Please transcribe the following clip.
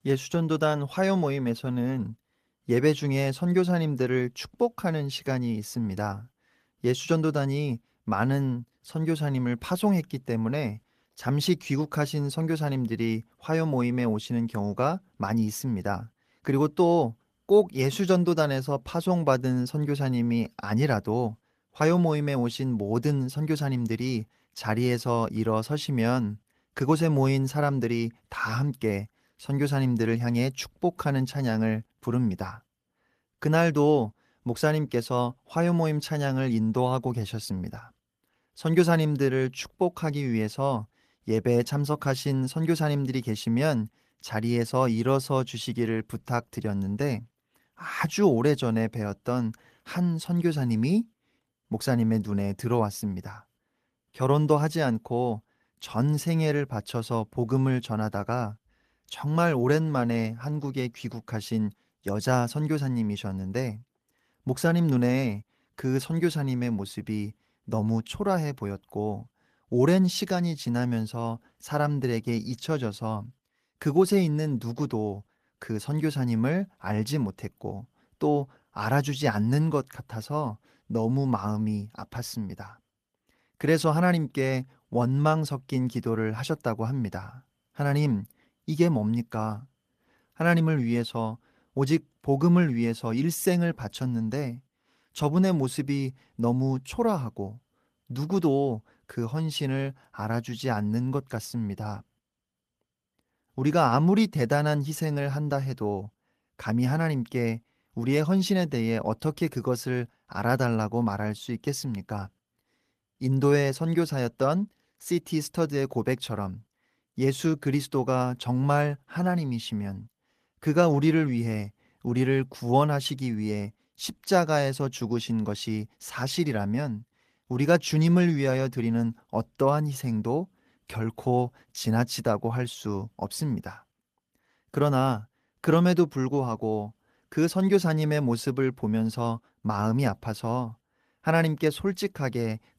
예수전도단 화요 모임에서는 예배 중에 선교사님들을 축복하는 시간이 있습니다. 예수전도단이 많은 선교사님을 파송했기 때문에 잠시 귀국하신 선교사님들이 화요 모임에 오시는 경우가 많이 있습니다. 그리고 또꼭 예수전도단에서 파송받은 선교사님이 아니라도 화요 모임에 오신 모든 선교사님들이 자리에서 일어서시면 그곳에 모인 사람들이 다 함께 선교사님들을 향해 축복하는 찬양을 부릅니다. 그날도 목사님께서 화요 모임 찬양을 인도하고 계셨습니다. 선교사님들을 축복하기 위해서 예배에 참석하신 선교사님들이 계시면 자리에서 일어서 주시기를 부탁드렸는데 아주 오래 전에 배웠던 한 선교사님이 목사님의 눈에 들어왔습니다. 결혼도 하지 않고 전 생애를 바쳐서 복음을 전하다가 정말 오랜만에 한국에 귀국하신 여자 선교사님이셨는데 목사님 눈에 그 선교사님의 모습이 너무 초라해 보였고 오랜 시간이 지나면서 사람들에게 잊혀져서 그곳에 있는 누구도 그 선교사님을 알지 못했고 또 알아주지 않는 것 같아서 너무 마음이 아팠습니다. 그래서 하나님께 원망 섞인 기도를 하셨다고 합니다. 하나님, 이게 뭡니까? 하나님을 위해서, 오직 복음을 위해서 일생을 바쳤는데 저분의 모습이 너무 초라하고 누구도 그 헌신을 알아주지 않는 것 같습니다. 우리가 아무리 대단한 희생을 한다 해도 감히 하나님께 우리의 헌신에 대해 어떻게 그것을 알아달라고 말할 수 있겠습니까? 인도의 선교사였던 시티 스터드의 고백처럼 예수 그리스도가 정말 하나님이시면 그가 우리를 위해 우리를 구원하시기 위해 십자가에서 죽으신 것이 사실이라면 우리가 주님을 위하여 드리는 어떠한 희생도 결코 지나치다고 할수 없습니다. 그러나 그럼에도 불구하고 그 선교사님의 모습을 보면서 마음이 아파서 하나님께 솔직하게